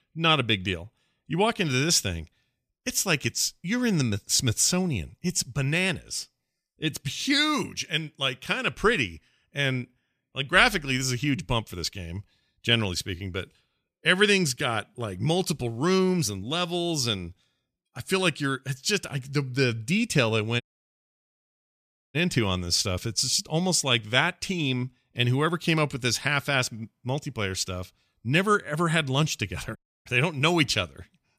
not a big deal you walk into this thing it's like it's you're in the Smithsonian. It's bananas. It's huge and like kind of pretty and like graphically, this is a huge bump for this game, generally speaking. But everything's got like multiple rooms and levels, and I feel like you're. It's just I, the, the detail that went into on this stuff. It's just almost like that team and whoever came up with this half-assed multiplayer stuff never ever had lunch together. They don't know each other.